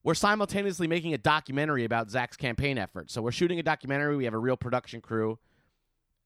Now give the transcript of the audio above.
we're simultaneously making a documentary about Zach's campaign efforts. So we're shooting a documentary, we have a real production crew.